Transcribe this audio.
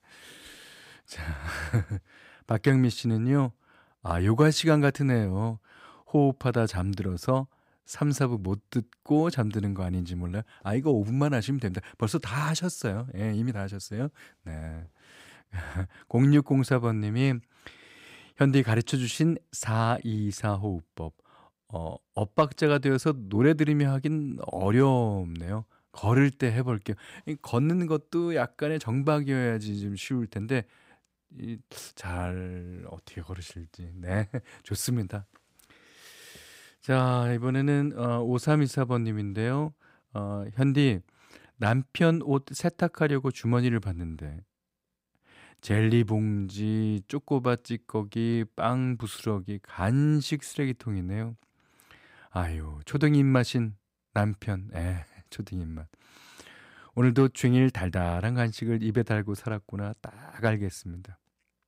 자, 박경미 씨는요, 아, 요가 시간 같으네요. 호흡하다 잠들어서 삼사부못 듣고 잠드는 거 아닌지 몰라요. 아, 이거 5분만 하시면 됩니다 벌써 다 하셨어요. 예, 이미 다 하셨어요. 네. 0604번 님이, 현디 가르쳐 주신 424호흡법. 어, 엇박자가 되어서 노래드리며 하긴 어렵네요. 걸을 때 해볼게요. 걷는 것도 약간의 정박이어야지 좀 쉬울 텐데, 잘, 어떻게 걸으실지. 네, 좋습니다. 자, 이번에는 5324번님인데요. 어, 현디, 남편 옷 세탁하려고 주머니를 봤는데, 젤리 봉지, 초코바 찌꺼기, 빵 부스러기, 간식 쓰레기통이네요. 아유, 초등입 맛인 남편, 에, 초등입 맛. 오늘도 중일 달달한 간식을 입에 달고 살았구나. 딱 알겠습니다.